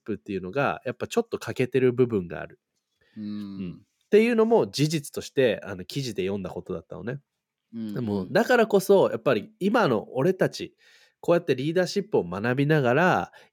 プっていうのがやっぱちょっと欠けてる部分があるうん、うん、っていうのも事事実としてあの記事で読んだからこそやっぱり今の俺たちこうやってリーダーシップを学びながら